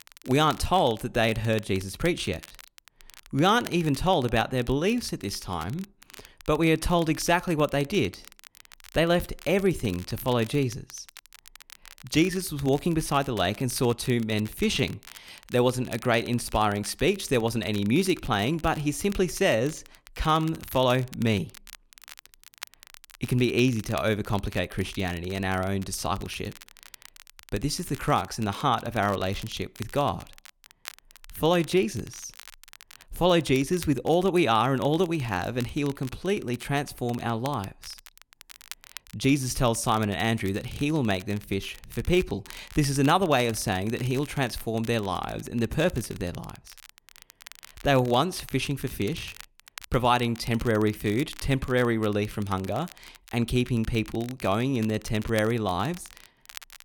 We aren't told that they had heard Jesus preach yet. We aren't even told about their beliefs at this time, but we are told exactly what they did. They left everything to follow Jesus. Jesus was walking beside the lake and saw two men fishing. There wasn't a great inspiring speech, there wasn't any music playing, but he simply says, Come follow me. It can be easy to overcomplicate Christianity and our own discipleship, but this is the crux and the heart of our relationship with God. Follow Jesus. Follow Jesus with all that we are and all that we have, and he will completely transform our lives. Jesus tells Simon and Andrew that he will make them fish for people. This is another way of saying that he will transform their lives and the purpose of their lives. They were once fishing for fish, providing temporary food, temporary relief from hunger, and keeping people going in their temporary lives.